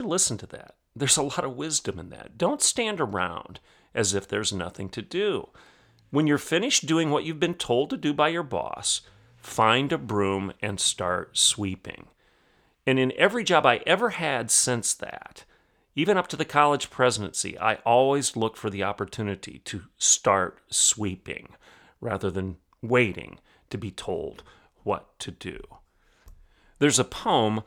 to listen to that. There's a lot of wisdom in that. Don't stand around as if there's nothing to do. When you're finished doing what you've been told to do by your boss, find a broom and start sweeping. And in every job I ever had since that, even up to the college presidency, I always look for the opportunity to start sweeping rather than waiting to be told what to do. There's a poem